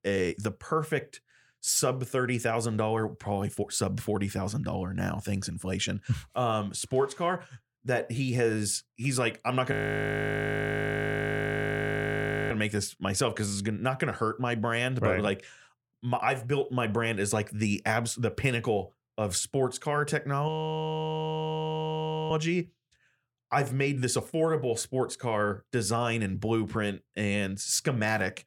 a the perfect sub thirty thousand dollar probably for, sub forty thousand dollar now things inflation um sports car that he has he's like i'm not gonna make this myself because it's gonna, not gonna hurt my brand right. but like my, i've built my brand as like the abs the pinnacle of sports car technology i've made this affordable sports car design and blueprint and schematic